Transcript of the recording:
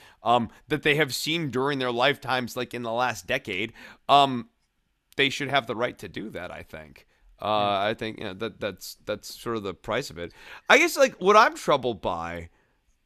um, that they have seen during their lifetimes, like in the last decade, um, they should have the right to do that. I think. Uh, yeah. I think you know, that that's that's sort of the price of it. I guess. Like what I'm troubled by,